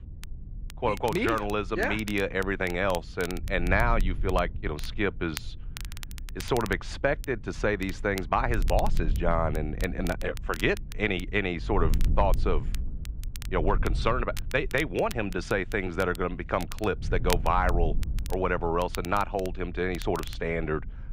Quote unquote media. journalism, yeah. media, everything else, and and now you feel like you know Skip is is sort of expected to say these things by his bosses, John, and, and and forget any any sort of thoughts of you know we're concerned about. They they want him to say things that are going to become clips that go viral or whatever else, and not hold him to any sort of standard.